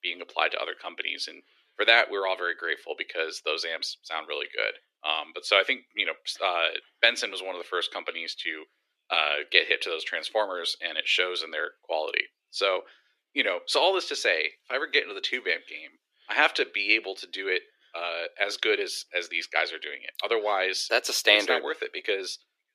being applied to other companies and for that we're all very grateful because those amps sound really good um, but so i think you know uh, benson was one of the first companies to uh, get hit to those transformers and it shows in their quality so you know so all this to say if i ever get into the tube amp game i have to be able to do it uh as good as as these guys are doing it otherwise that's a standard worth it because